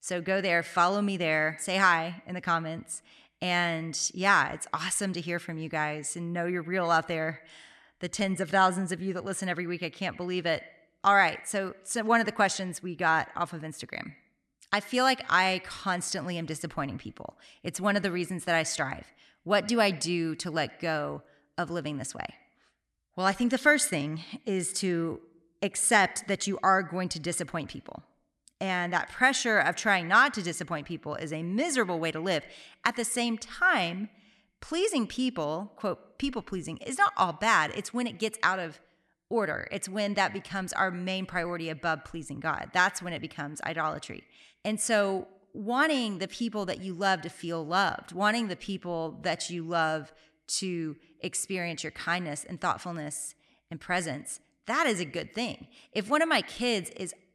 So, go there, follow me there, say hi in the comments. And yeah, it's awesome to hear from you guys and know you're real out there. The tens of thousands of you that listen every week, I can't believe it. All right. So, so, one of the questions we got off of Instagram I feel like I constantly am disappointing people. It's one of the reasons that I strive. What do I do to let go of living this way? Well, I think the first thing is to accept that you are going to disappoint people. And that pressure of trying not to disappoint people is a miserable way to live. At the same time, pleasing people, quote, People pleasing is not all bad. It's when it gets out of order. It's when that becomes our main priority above pleasing God. That's when it becomes idolatry. And so, wanting the people that you love to feel loved, wanting the people that you love to experience your kindness and thoughtfulness and presence, that is a good thing. If one of my kids is